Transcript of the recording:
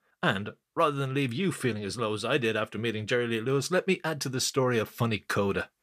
And rather than leave you feeling as low as I did after meeting Jerry Lee Lewis, let me add to the story of Funny Coda.